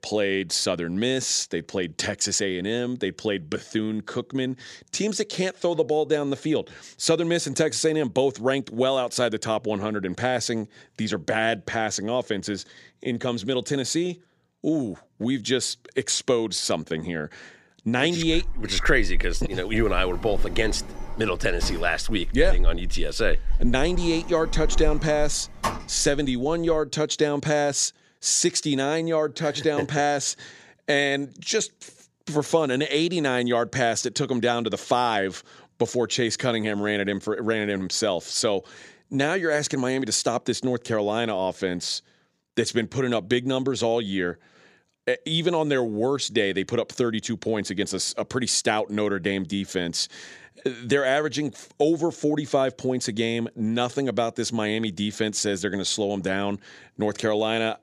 played southern miss they played texas a&m they played bethune-cookman teams that can't throw the ball down the field southern miss and texas a&m both ranked well outside the top 100 in passing these are bad passing offenses in comes middle tennessee ooh we've just exposed something here 98 98- which, which is crazy because you know you and i were both against middle tennessee last week yeah. betting on etsa 98 yard touchdown pass 71 yard touchdown pass 69-yard touchdown pass, and just for fun, an 89-yard pass that took him down to the five before Chase Cunningham ran it in for ran it in him himself. So now you're asking Miami to stop this North Carolina offense that's been putting up big numbers all year. Even on their worst day, they put up 32 points against a, a pretty stout Notre Dame defense. They're averaging over 45 points a game. Nothing about this Miami defense says they're going to slow them down. North Carolina.